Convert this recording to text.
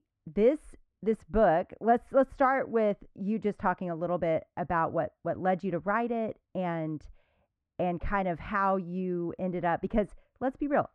this this book, let's let's start with you just talking a little bit about what what led you to write it and and kind of how you ended up because let's be real,